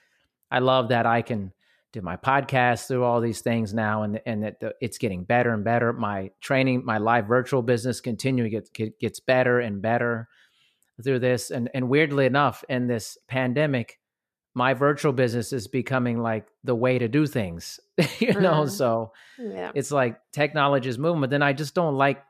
I love that I can do my podcast through all these things now, and and that the, it's getting better and better. My training, my live virtual business, continuing gets gets better and better through this, and and weirdly enough, in this pandemic. My virtual business is becoming like the way to do things, you know? Mm-hmm. So yeah. it's like technology is moving, but then I just don't like